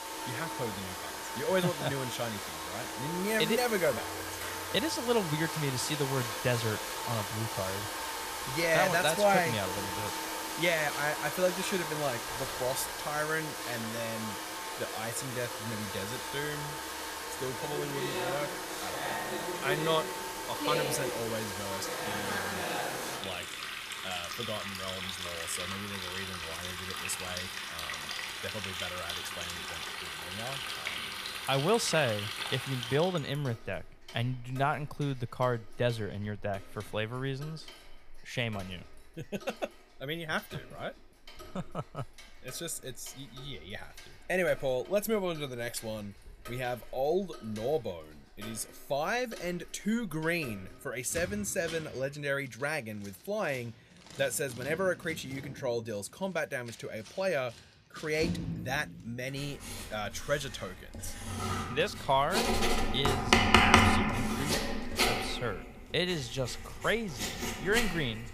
You have to play with the new cards. You always want the new and shiny things, right? And you it never is- go backwards. It is a little weird to me to see the word desert on a blue card yeah that one, that's, that's why, me out a little bit yeah i i feel like this should have been like the frost tyrant and then the icing death maybe desert doom still probably wouldn't work i don't know i'm not 100% always versed in like uh forgotten realms lore so maybe there's a reason why they did it this way um they're probably better at explaining it than, than we are um I will say if you build an Imrith deck and you do not include the card desert in your deck for flavor reasons, shame on you. I mean, you have to, right? it's just, it's, yeah, you have to. Anyway, Paul, let's move on to the next one. We have Old Norbone. It is five and two green for a seven, seven legendary dragon with flying that says whenever a creature you control deals combat damage to a player, create that many uh, treasure tokens. This card is absolutely absurd. It is just crazy. You're in green.